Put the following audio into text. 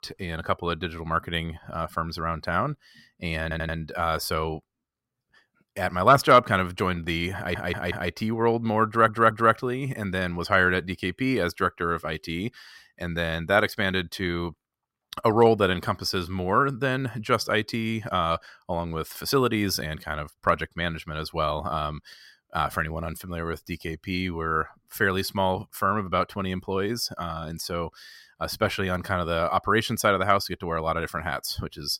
in a couple of digital marketing uh, firms around town. And uh, so at my last job, kind of joined the IT world more directly, and then was hired at DKP as director of IT, and then that expanded to a role that encompasses more than just IT, uh, along with facilities and kind of project management as well. Um, uh, for anyone unfamiliar with DKP, we're a fairly small firm of about 20 employees, uh, and so especially on kind of the operations side of the house, you get to wear a lot of different hats, which is